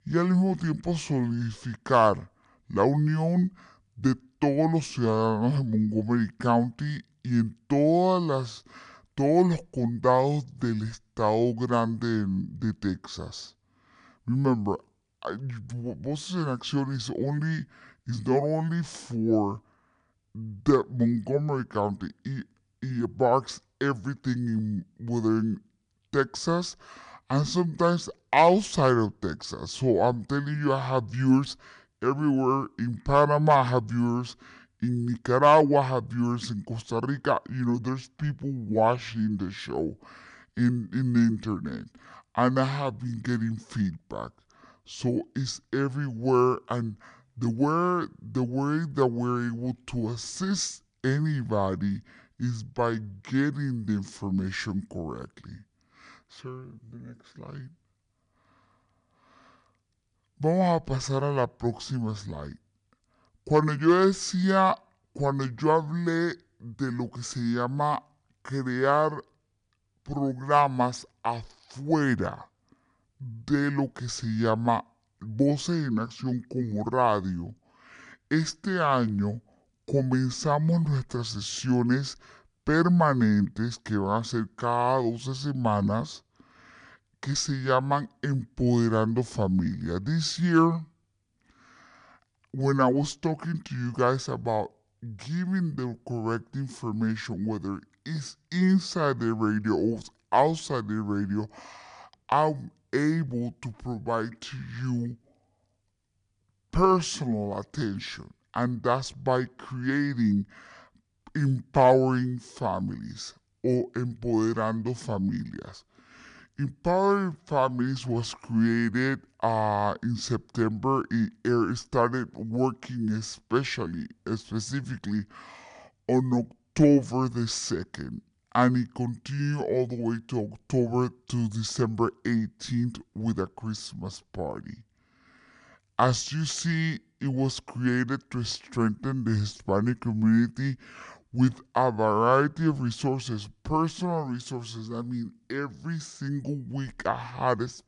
Y al mismo tiempo solidificar la unión de todos los ciudadanos de Montgomery County y en todas las todos los condados del estado grande de Texas. Remember, uh voces en acción is only is not only for the Montgomery County, It embarks everything in whether Texas and sometimes outside of Texas. So I'm telling you, I have viewers everywhere in Panama, I have viewers in Nicaragua, I have viewers in Costa Rica. You know, there's people watching the show in, in the internet, and I have been getting feedback. So it's everywhere, and the way, the way that we're able to assist anybody is by getting the information correctly. Sir, the next slide. Vamos a pasar a la próxima slide. Cuando yo decía, cuando yo hablé de lo que se llama crear. programas afuera de lo que se llama Voces en Acción como Radio. Este año comenzamos nuestras sesiones permanentes que van a ser cada 12 semanas que se llaman Empoderando Familia. This year, when I was talking to you guys about giving the correct information, whether it's inside the radio or outside the radio, I'm able to provide to you personal attention and that's by creating empowering families. Empoderando familias. Empowering familias empowered families was created uh, in september it started working especially specifically on october the 2nd and it continued all the way to october to december 18th with a christmas party as you see, it was created to strengthen the hispanic community with a variety of resources, personal resources. i mean, every single week i had a